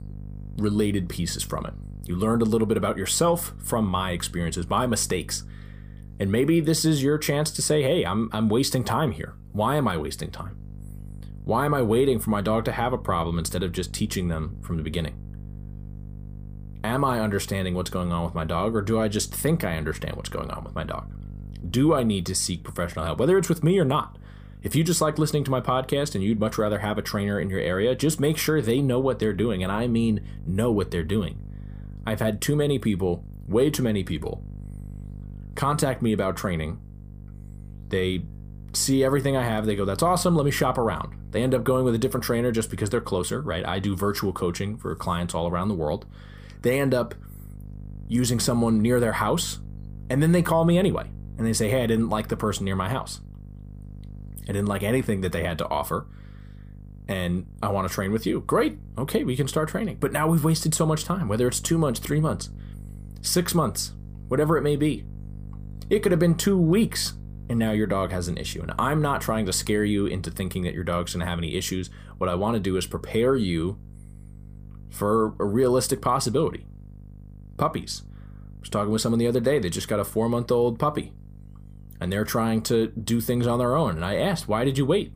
related pieces from it. You learned a little bit about yourself from my experiences, my mistakes. And maybe this is your chance to say, hey, am I'm, I'm wasting time here. Why am I wasting time? Why am I waiting for my dog to have a problem instead of just teaching them from the beginning? Am I understanding what's going on with my dog or do I just think I understand what's going on with my dog? Do I need to seek professional help, whether it's with me or not? If you just like listening to my podcast and you'd much rather have a trainer in your area, just make sure they know what they're doing. And I mean, know what they're doing. I've had too many people, way too many people, contact me about training. They See everything I have. They go, that's awesome. Let me shop around. They end up going with a different trainer just because they're closer, right? I do virtual coaching for clients all around the world. They end up using someone near their house and then they call me anyway and they say, hey, I didn't like the person near my house. I didn't like anything that they had to offer and I want to train with you. Great. Okay. We can start training. But now we've wasted so much time, whether it's two months, three months, six months, whatever it may be. It could have been two weeks. And now your dog has an issue. And I'm not trying to scare you into thinking that your dog's gonna have any issues. What I wanna do is prepare you for a realistic possibility. Puppies. I was talking with someone the other day. They just got a four month old puppy and they're trying to do things on their own. And I asked, why did you wait?